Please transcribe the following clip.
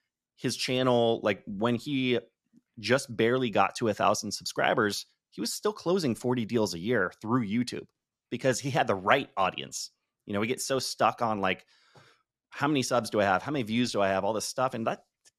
His channel, like when he just barely got to a thousand subscribers, he was still closing forty deals a year through YouTube because he had the right audience. You know, we get so stuck on like how many subs do I have? How many views do I have? All this stuff and that,